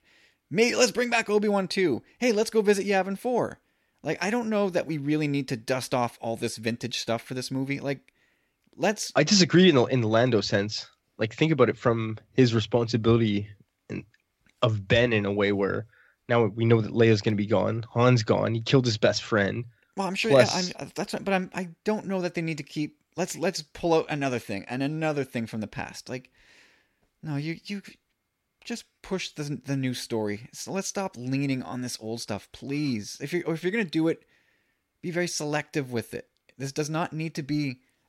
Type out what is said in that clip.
mate let's bring back obi-wan too hey let's go visit yavin 4 like i don't know that we really need to dust off all this vintage stuff for this movie like let's i disagree in the, in the lando sense like think about it from his responsibility in, of ben in a way where now we know that Leia's gonna be gone. Han's gone. He killed his best friend. Well, I'm sure Plus, yeah, I'm, that's, what, but I'm I don't know that they need to keep. Let's let's pull out another thing and another thing from the past. Like, no, you you just push the, the new story. So let's stop leaning on this old stuff, please. If you if you're gonna do it, be very selective with it. This does not need to be